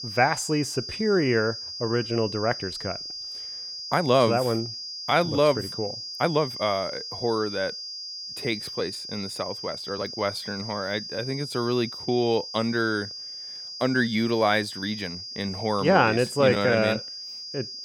vastly superior original director's cut. I love so that one. I looks love pretty cool. I love uh, horror that takes place in the Southwest or like Western horror. I, I think it's a really cool under. Underutilized region in horror Yeah, movies, and it's like, you know like a, I mean? it,